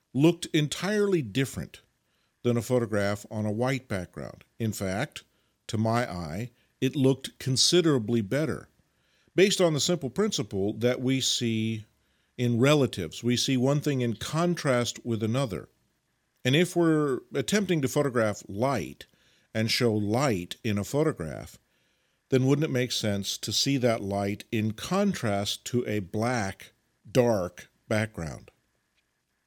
looked entirely different than a photograph on a white background. In fact, to my eye, it looked considerably better based on the simple principle that we see in relatives. We see one thing in contrast with another. And if we're attempting to photograph light, and show light in a photograph, then wouldn't it make sense to see that light in contrast to a black, dark background?